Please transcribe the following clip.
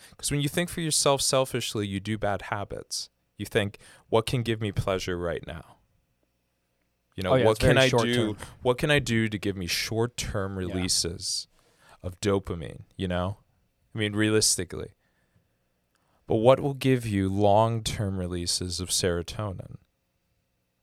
when you think for yourself selfishly you do bad habits you think what can give me pleasure right now you know oh yeah, what can i do term. what can i do to give me short-term releases yeah. of dopamine you know i mean realistically but what will give you long-term releases of serotonin?